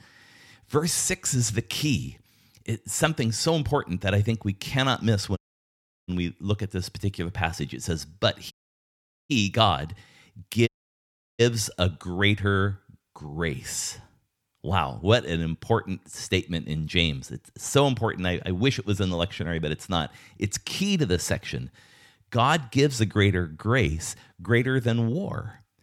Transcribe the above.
Verse six is the key. It's something so important that I think we cannot miss when we look at this particular passage. It says, But he, God, gives a greater grace. Wow, what an important statement in James. It's so important. I, I wish it was in the lectionary, but it's not. It's key to this section. God gives a greater grace, greater than war.